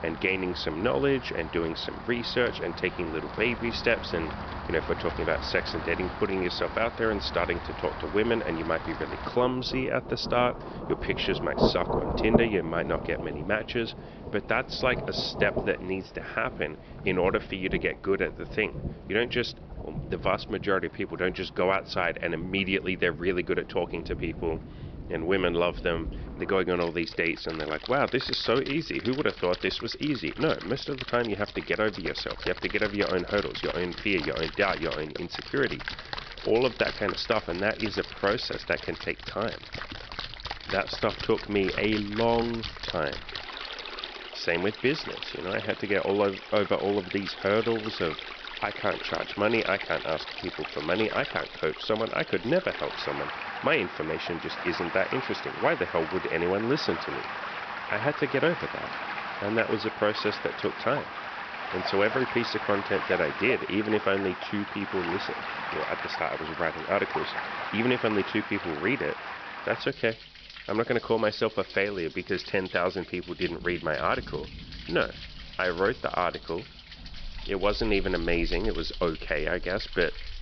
and gaining some knowledge and doing some research and taking little baby steps. And, you know, if we're talking about sex and dating, putting yourself out there and starting to talk to women, and you might be really clumsy at the start. Your pictures might suck on Tinder. You might not get many matches. But that's like a step that needs to happen in order for you to get good at the thing. You don't just, well, the vast majority of people don't just go outside and immediately they're really good at talking to people. And women love them, and they're going on all these dates, and they're like, "Wow, this is so easy. Who would have thought this was easy?" No, most of the time you have to get over yourself. You have to get over your own hurdles, your own fear, your own doubt, your own insecurity, all of that kind of stuff. And that is a process that can take time. That stuff took me a long time. Same with business. You know, I had to get all over all of these hurdles of. I can't charge money. I can't ask people for money. I can't coach someone. I could never help someone. My information just isn't that interesting. Why the hell would anyone listen to me? I had to get over that. And that was a process that took time. And so every piece of content that I did, even if only two people listened, well, at the start I was writing articles, even if only two people read it, that's okay. I'm not going to call myself a failure because 10,000 people didn't read my article. No, I wrote the article. It wasn't even amazing. It was okay, I guess, but